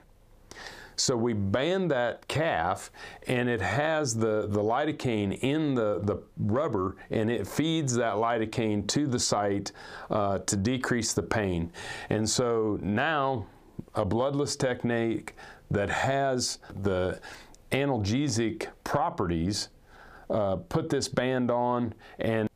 So we band that calf, and it has the, the lidocaine in the, the rubber, and it feeds that lidocaine to the site uh, to decrease the pain. And so now a bloodless technique that has the analgesic properties uh, put this band on and